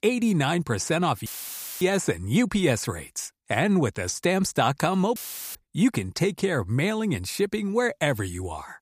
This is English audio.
89% off USPS and UPS rates. And with the stamps.com mobile you can take care of mailing and shipping wherever you are.